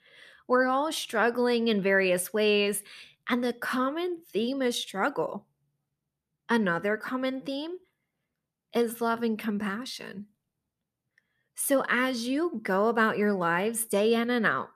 we're all struggling in various ways, and the common theme is struggle another common theme is love and compassion so as you go about your lives day in and out